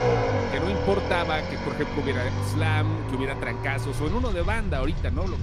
que no importaba que, por ejemplo, hubiera slam, que hubiera trancazos o en uno de banda ahorita, ¿no? Lo